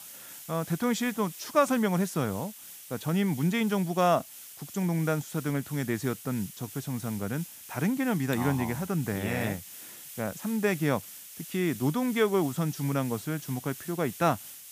어, 대통령실도 추가 설명을 했어요. 그러니까 전임 문재인 정부가 국정농단 수사 등을 통해 내세웠던 적폐청산과는 다른 개념이다. 이런 어허, 얘기를 하던데, 예. 그러니까 3대 개혁, 특히 노동개혁을 우선 주문한 것을 주목할 필요가 있다.